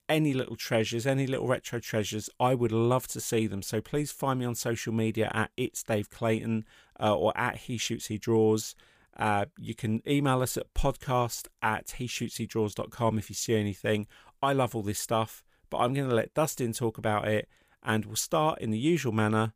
any little treasures, any little retro treasures, I would love to see them. So please find me on social media at it's Dave Clayton uh, or at he shoots he draws. Uh, you can email us at podcast at he shoots he if you see anything. I love all this stuff, but I'm going to let Dustin talk about it and we'll start in the usual manner.